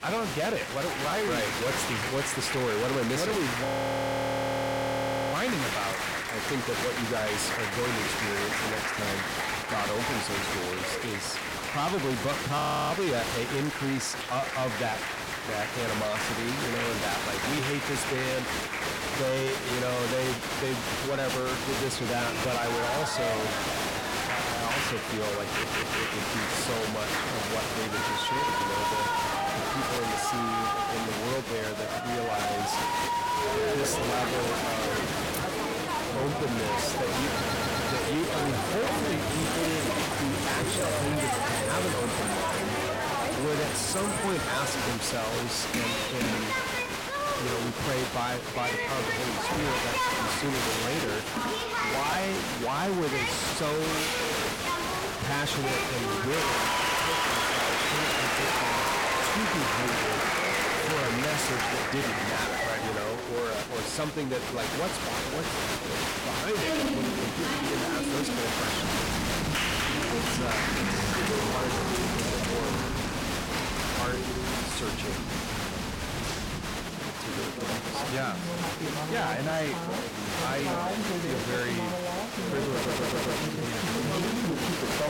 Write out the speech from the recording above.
I don't get it. What? Why are right. we? Right. What's the? What's the story? What am I missing? What are we whining about? I think that what you guys are going to experience the next time God opens those doors is probably, but probably a, a increase of that that animosity, you know, and that like we hate this band. They, you know, they they whatever did this or that. But I would also I also feel like it would be so much of what David just shared, you know, the the people in the scene and in the world there that realize that this level of openness that you that you I mean hopefully people who actually claim to to have an open mind would at some point ask themselves and and you know we pray by by the power of the Holy Spirit that happens sooner than later why why were they so Passionate and willing to put themselves in a position to be hated sure. for a message that didn't matter, right. you know, or a, or something that like what's bo- what's behind it. And when when people begin to ask those kind of questions, it's it's uh, it's requires, I think, a little more heart searching um, to to really come up with something. Yeah. So yeah, and I I feel very privileged to be in a position